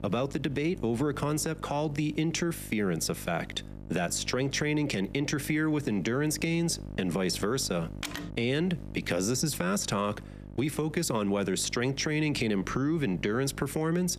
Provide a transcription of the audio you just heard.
about the debate over a concept called the interference effect that strength training can interfere with endurance gains and vice versa. And because this is fast talk, we focus on whether strength training can improve endurance performance